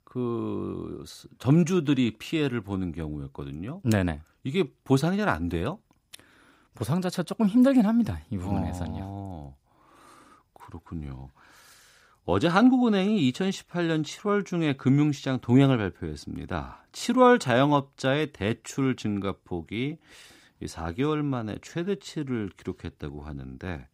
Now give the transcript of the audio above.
그, 점주들이 피해를 보는 경우였거든요. 네네. 이게 보상이 잘안 돼요? 보상 자체가 조금 힘들긴 합니다. 이 부분에서는요. 아, 그렇군요. 어제 한국은행이 (2018년 7월) 중에 금융시장 동향을 발표했습니다 (7월) 자영업자의 대출 증가폭이 (4개월) 만에 최대치를 기록했다고 하는데